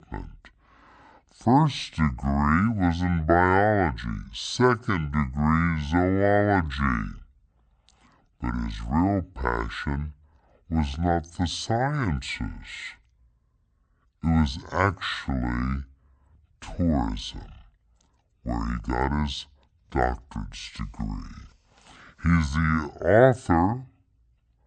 First degree was in biology, second degree, zoology. But his real passion was not the sciences, it was actually tourism, where he got his. Doctorate's degree. He's the author